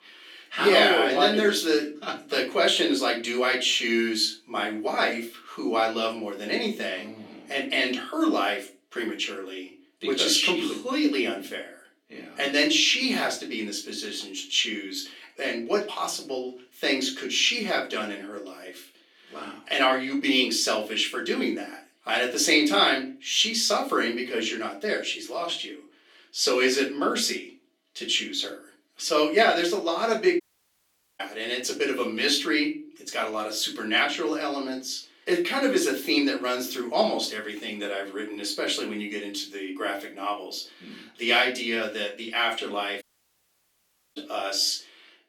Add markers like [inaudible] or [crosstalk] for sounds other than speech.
Yeah. And then there's the, [laughs] the question is like, do I choose my wife, who I love more than anything, oh. and end her life prematurely, because which is completely yeah. unfair? Yeah. and then she has to be in this position to choose and what possible things could she have done in her life wow. and are you being selfish for doing that and at the same time she's suffering because you're not there she's lost you so is it mercy to choose her so yeah there's a lot of big that and it's a bit of a mystery it's got a lot of supernatural elements. It kind of is a theme that runs through almost everything that I've written, especially when you get into the graphic novels. Mm. The idea that the afterlife beyond us